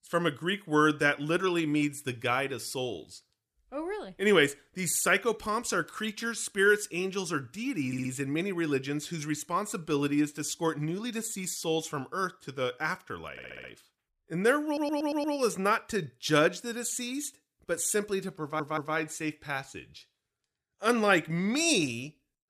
from a Greek word that literally means the guide of souls. Oh, really? Anyways, these psychopomps are creatures, spirits, angels, or deities in many religions whose responsibility is to escort newly deceased souls from earth to the afterlife. And their role is not to judge the deceased, but simply to provide safe passage. Unlike me,